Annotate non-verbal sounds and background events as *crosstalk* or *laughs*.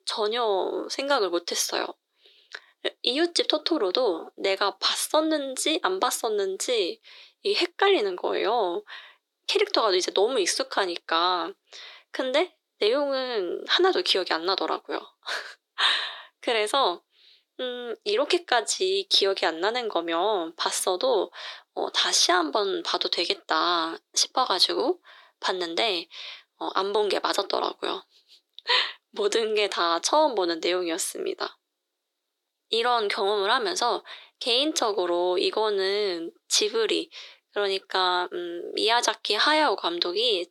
전혀 생각을 못 했어요. 이웃집 토토로도 내가 봤었는지 안 봤었는지 헷갈리는 거예요. 캐릭터가 이제 너무 익숙하니까. 근데 내용은 하나도 기억이 안 나더라고요. *laughs* 그래서, 음, 이렇게까지 기억이 안 나는 거면 봤어도, 어, 다시 한번 봐도 되겠다 싶어가지고 봤는데, 어, 안본게 맞았더라고요. *laughs* 모든 게다 처음 보는 내용이었습니다. 이런 경험을 하면서 개인적으로 이거는 지브리. 그러니까 음, 미야자키 하야오 감독이